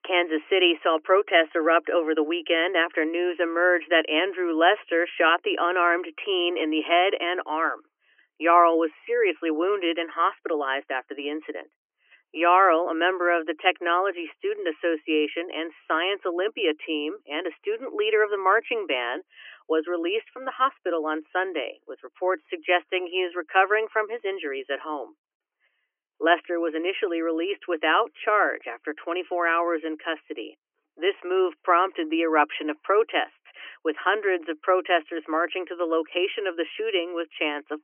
kansas city saw protests erupt over the weekend after news emerged that andrew lester shot the unarmed teen in the head and arm Jarl was seriously wounded and hospitalized after the incident. Jarl, a member of the Technology Student Association and Science Olympia team and a student leader of the marching band, was released from the hospital on Sunday, with reports suggesting he is recovering from his injuries at home. Lester was initially released without charge after 24 hours in custody. This move prompted the eruption of protests, with hundreds of protesters marching to the location of the shooting with chants of